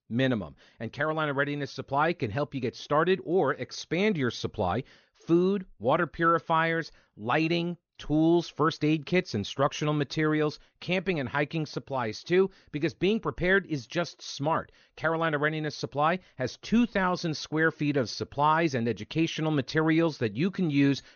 minimum. And Carolina Readiness Supply can help you get started or expand your supply, food, water purifiers, lighting. Tools, first aid kits, instructional materials, camping and hiking supplies, too, because being prepared is just smart. Carolina Readiness Supply has 2,000 square feet of supplies and educational materials that you can use